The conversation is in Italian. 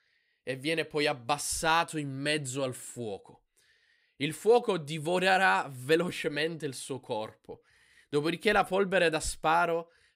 e viene poi abbassato in mezzo al fuoco. Il fuoco divorerà velocemente il suo corpo. Dopodiché, la polvere da sparo